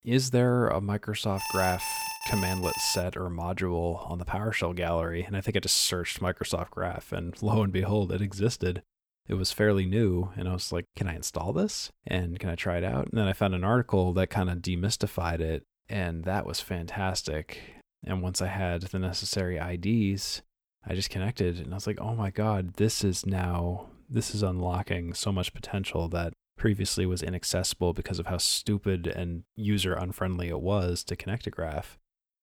is there a Microsoft Graph? commandlet set or module on the powershell gallery and i think i just searched microsoft graph and lo and behold it existed it was fairly new and i was like can i install this and can i try it out and then i found an article that kind of demystified it and that was fantastic and once i had the necessary ids i just connected and i was like oh my god this is now this is unlocking so much potential that previously was inaccessible because of how stupid and user unfriendly it was to connect a graph